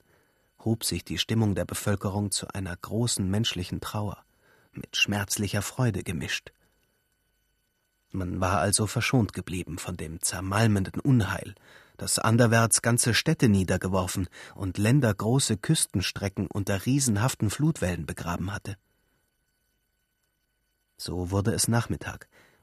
hob sich die Stimmung der Bevölkerung zu einer großen menschlichen Trauer, mit schmerzlicher Freude gemischt. Man war also verschont geblieben von dem zermalmenden Unheil, das anderwärts ganze Städte niedergeworfen und Länder große Küstenstrecken unter riesenhaften Flutwellen begraben hatte. So wurde es Nachmittag,